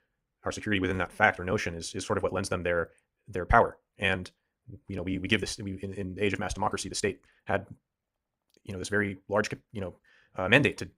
our security within that fact or notion is is sort of what lends them their, their power and you know we, we give this we in, in the age of mass democracy the state had you know this very large you know uh, mandate to